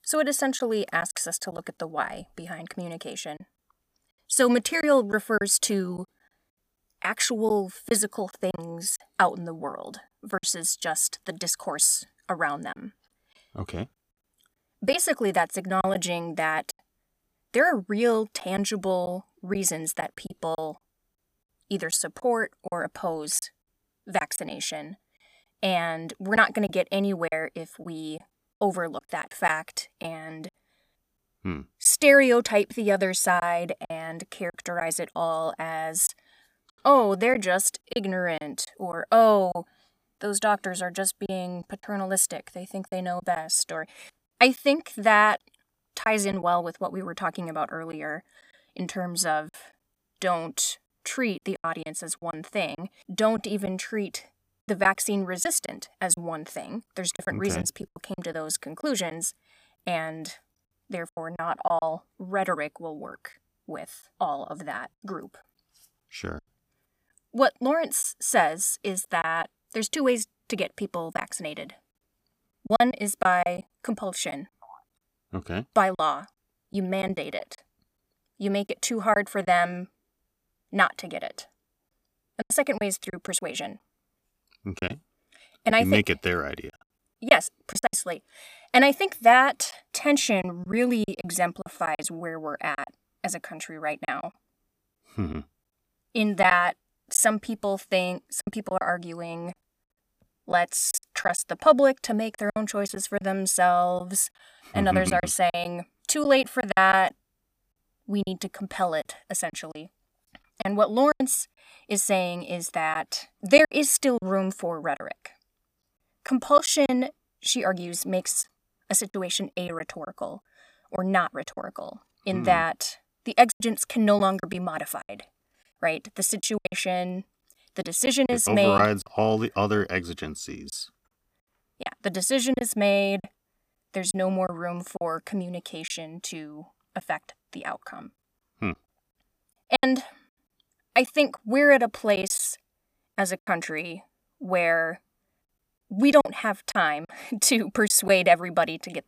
So it essentially asks us to look at the why behind communication. So material refers to actual physical things out in the world versus just the discourse around them. Okay. Basically, that's acknowledging that there are real tangible reasons that people either support or oppose vaccination and we're not going to get anywhere if we overlook that fact and hmm. stereotype the other side and characterize it all as oh they're just ignorant or oh those doctors are just being paternalistic they think they know best or i think that Ties in well with what we were talking about earlier in terms of don't treat the audience as one thing. Don't even treat the vaccine resistant as one thing. There's different okay. reasons people came to those conclusions, and therefore, not all rhetoric will work with all of that group. Sure. What Lawrence says is that there's two ways to get people vaccinated one is by compulsion okay by law you mandate it you make it too hard for them not to get it and the second way is through persuasion okay and you i think, make it their idea yes precisely and i think that tension really exemplifies where we're at as a country right now mm-hmm. in that some people think some people are arguing let's trust the public to make their own choices for themselves and others are saying too late for that we need to compel it essentially and what lawrence is saying is that there is still room for rhetoric compulsion she argues makes a situation a rhetorical or not rhetorical in hmm. that the exigence can no longer be modified right the situation the decision it is overrides made. provides all the other exigencies yeah the decision is made. There's no more room for communication to affect the outcome. Hmm. And I think we're at a place as a country where we don't have time to persuade everybody to get